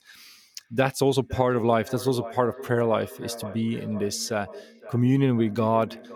that's also part of life. That's also part of prayer life is to be in this uh, communion with God